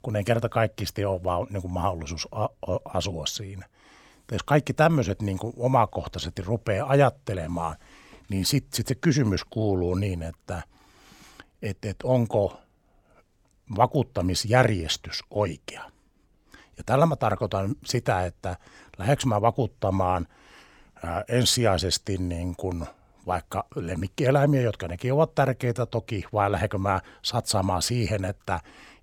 kun ei kerta kaikista ole vaan niin mahdollisuus asua siinä. Ja jos kaikki tämmöiset niin omakohtaisesti rupeaa ajattelemaan, niin sitten sit se kysymys kuuluu niin, että, että, että onko vakuuttamisjärjestys oikea. Ja Tällä mä tarkoitan sitä, että lähdekö mä vakuuttamaan ää, ensisijaisesti niin kuin vaikka lemmikkieläimiä, jotka nekin ovat tärkeitä toki, vai lähdenkö mä satsaamaan siihen, että,